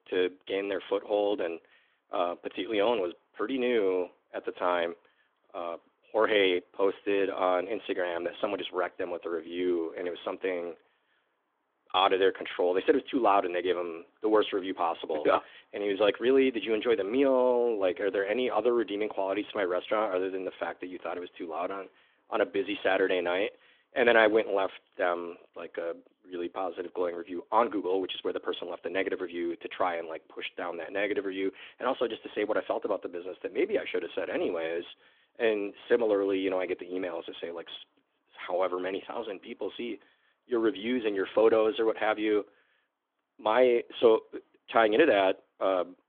to gain their foothold and uh, Petit Leon was pretty new. At the time, uh, Jorge posted on Instagram that someone just wrecked them with a review, and it was something out of their control. They said it was too loud, and they gave him the worst review possible. Yeah. And he was like, "Really? Did you enjoy the meal? Like, are there any other redeeming qualities to my restaurant other than the fact that you thought it was too loud on on a busy Saturday night?" And then I went and left them like a really positive, glowing review on Google, which is where the person left the negative review to try and like push down that negative review, and also just to say what I felt about the business that maybe I should have said anyways. And similarly, you know, I get the emails that say like, S- however many thousand people see your reviews and your photos or what have you. My so tying into that, uh,